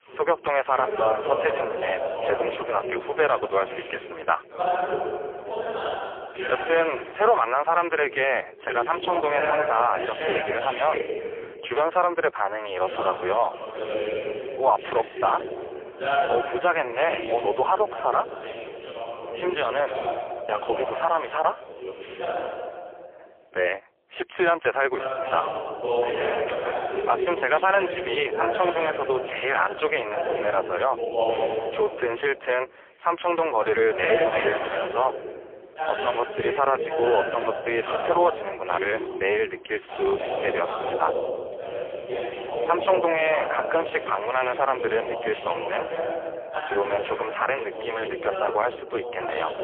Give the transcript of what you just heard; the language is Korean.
소격동에 살았던 서태진님의 제동초등학교 후배라고도 할수 있겠습니다. 여튼 새로 만난 사람들에게 제가 삼청동에 산다 이렇게 얘기를 하면 주변 사람들의 반응이 이렇더라고요. 와 부럽다. 어 부자겠네. 어 너도 하록 살아? 심지어는 야 거기도 사람이 살아? 네, 17년째 살고 있습니다. 마침 제가 사는 집이 삼청동에서도 제일 안쪽에 있는 동네라서요. 좋든 싫든 삼청동 거리를 매일매일 보면서 어떤 것들이 사라지고 어떤 것들이 새로워지는구나를 매일 느낄 수 있게 되었습니다. 삼청동에 가끔씩 방문하는 사람들은 느낄 수 없는 어찌 보면 조금 다른 느낌을 느꼈다고 할 수도 있겠네요.